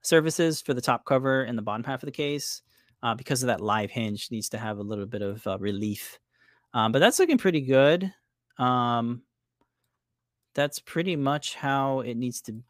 surfaces for the top cover and the bottom half of the case uh, because of that live hinge needs to have a little bit of uh, relief, um, but that's looking pretty good. Um, that's pretty much how it needs to